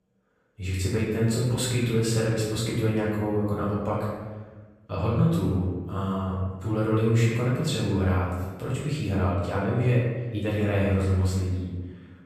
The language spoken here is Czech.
že chci být ten, co poskytuje servis, poskytuje nějakou jako naopak hodnotu a tuhle roli už jako nepotřebuji hrát. Proč bych ji hrál? Já vím, že ji tady hraje hrozně moc lidí